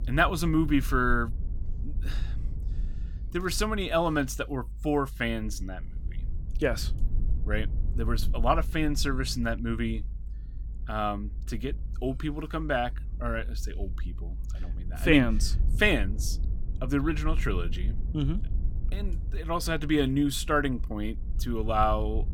and that was a movie for there were so many elements that were for fans in that movie yes Right, there was a lot of fan service in that movie um, to get old people to come back. All right, I say old people. I don't mean that fans. I mean, fans of the original trilogy, mm-hmm. and it also had to be a new starting point to allow